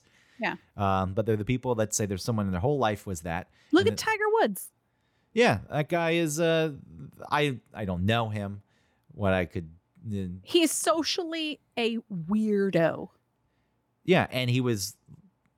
yeah, um, but they're the people that say there's someone in their whole life was that. Look and at it, Tiger Woods. Yeah, that guy is. Uh, I I don't know him. What I could. Uh, He's socially a weirdo. Yeah, and he was.